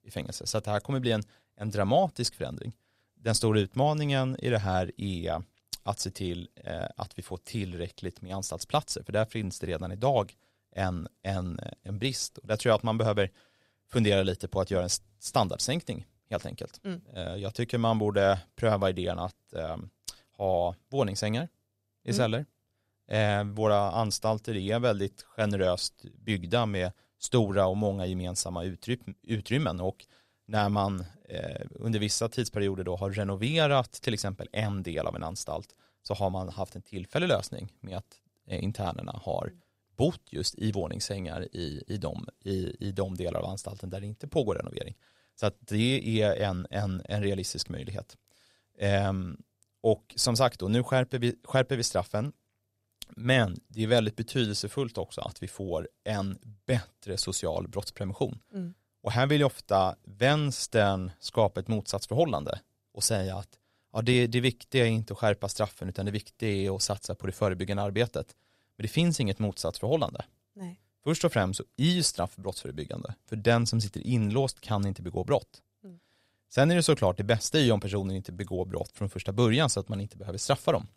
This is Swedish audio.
i fängelse. Så att det här kommer bli en, en dramatisk förändring. Den stora utmaningen i det här är att se till att vi får tillräckligt med anstaltsplatser för där finns det redan idag en, en, en brist. Och där tror jag att man behöver fundera lite på att göra en standardsänkning. Mm. Jag tycker man borde pröva idén att ha våningssängar i celler. Våra anstalter är väldigt generöst byggda med stora och många gemensamma utrymmen och när man under vissa tidsperioder då har renoverat till exempel en del av en anstalt så har man haft en tillfällig lösning med att internerna har bott just i våningssängar i de delar av anstalten där det inte pågår renovering. Så att det är en, en, en realistisk möjlighet. Um, och som sagt, då, nu skärper vi, skärper vi straffen. Men det är väldigt betydelsefullt också att vi får en bättre social brottsprevention. Mm. Och här vill ju ofta vänstern skapa ett motsatsförhållande och säga att ja, det, det viktiga är inte att skärpa straffen utan det viktiga är att satsa på det förebyggande arbetet. Men det finns inget motsatsförhållande. Nej. Först och främst så är ju straff För den som sitter inlåst kan inte begå brott. Sen är det såklart det bästa i om personen inte begår brott från första början så att man inte behöver straffa dem.